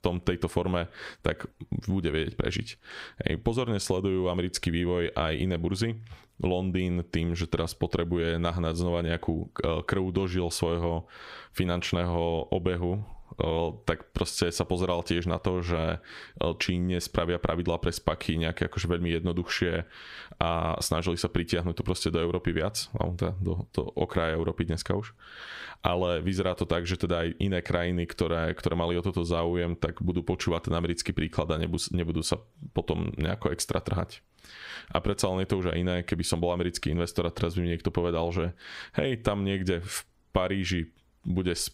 tom tejto forme, tak bude vedieť prežiť. Ej, pozorne sledujú americký vývoj aj iné burzy. Londýn, tým, že teraz potrebuje nahnať znova nejakú krv dožil svojho finančného obehu, o, tak proste sa pozeral tiež na to, že... Číne spravia pravidla pre spaky nejaké akože veľmi jednoduchšie a snažili sa pritiahnuť to proste do Európy viac, do, do okraja Európy dneska už. Ale vyzerá to tak, že teda aj iné krajiny, ktoré, ktoré mali o toto záujem, tak budú počúvať ten americký príklad a nebudú sa potom nejako extra trhať. A predsa len je to už aj iné, keby som bol americký investor a teraz by mi niekto povedal, že hej, tam niekde v Paríži bude